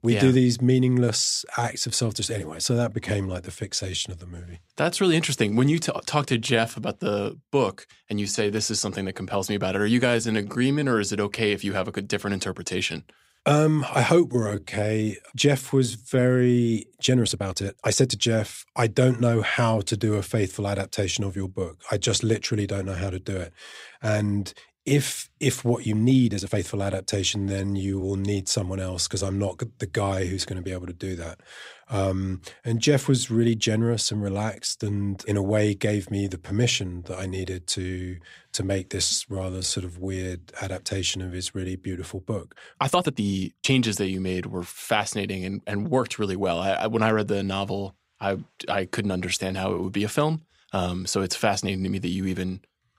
We yeah. do these meaningless acts of self. Just anyway, so that became like the fixation of the movie. That's really interesting. When you t- talk to Jeff about the book and you say this is something that compels me about it, are you guys in agreement, or is it okay if you have a good, different interpretation? Um, I hope we're okay. Jeff was very generous about it. I said to Jeff, I don't know how to do a faithful adaptation of your book. I just literally don't know how to do it. And if if what you need is a faithful adaptation, then you will need someone else because I'm not the guy who's going to be able to do that. Um, and Jeff was really generous and relaxed, and in a way gave me the permission that I needed to to make this rather sort of weird adaptation of his really beautiful book. I thought that the changes that you made were fascinating and, and worked really well. I, when I read the novel, I I couldn't understand how it would be a film. Um, so it's fascinating to me that you even.